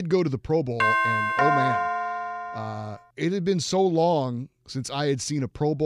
go to the Pro Bowl, and oh man, uh, it had been so long since I had seen a Pro